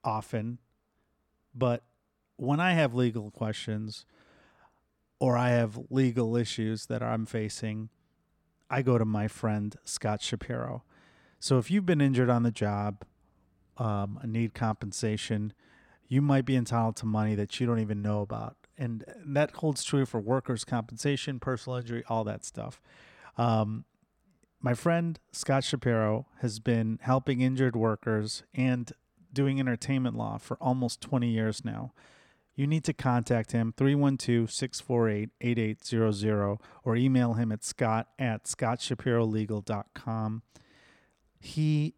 often. But when I have legal questions or I have legal issues that I'm facing, I go to my friend Scott Shapiro. So if you've been injured on the job um, and need compensation, you might be entitled to money that you don't even know about. And that holds true for workers' compensation, personal injury, all that stuff. Um, my friend Scott Shapiro has been helping injured workers and Doing entertainment law for almost 20 years now. You need to contact him, 312 648 8800, or email him at Scott at ScottShapiroLegal.com. He